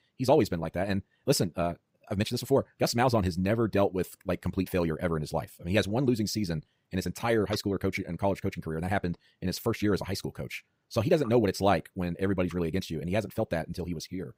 he's always been like that. and listen, uh, i've mentioned this before, gus malzahn has never dealt with like complete failure ever in his life. i mean, he has one losing season in his entire high school or coaching and college coaching career and that happened in his first year as a high school coach so he doesn't know what it's like when everybody's really against you and he hasn't felt that until he was here